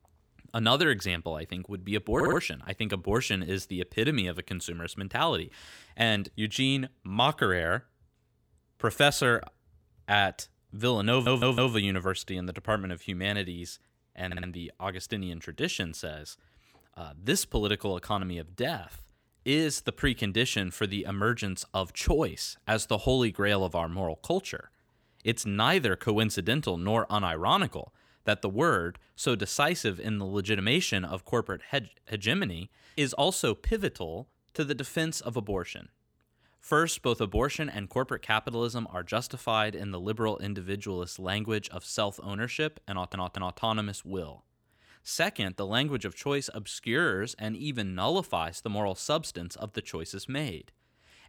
Another example, I think, would be abortion. I think abortion is the epitome of a consumerist mentality. And Eugene Mockerer, professor at Villanova University in the Department of Humanities and the Augustinian tradition, says uh, this political economy of death is the precondition for the emergence of choice as the holy grail of our moral culture. It's neither coincidental nor unironical that the word, so decisive in the legitimation of corporate hege- hegemony, is also pivotal to the defense of abortion. First, both abortion and corporate capitalism are justified in the liberal individualist language of self ownership and autonomous will. Second, the language of choice obscures and even nullifies the moral substance of the choices made.